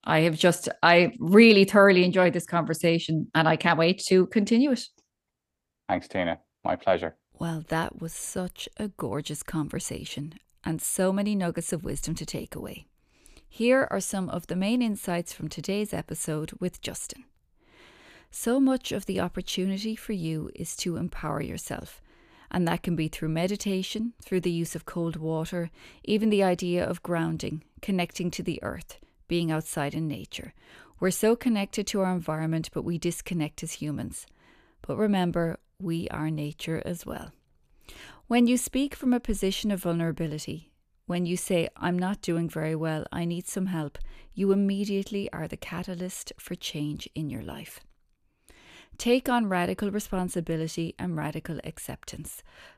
I have just I really thoroughly enjoyed this conversation and I can't wait to continue it. Thanks, Tina. My pleasure. Well, that was such a gorgeous conversation and so many nuggets of wisdom to take away. Here are some of the main insights from today's episode with Justin. So much of the opportunity for you is to empower yourself, and that can be through meditation, through the use of cold water, even the idea of grounding, connecting to the earth, being outside in nature. We're so connected to our environment, but we disconnect as humans. But remember, we are nature as well. When you speak from a position of vulnerability, when you say, I'm not doing very well, I need some help, you immediately are the catalyst for change in your life. Take on radical responsibility and radical acceptance.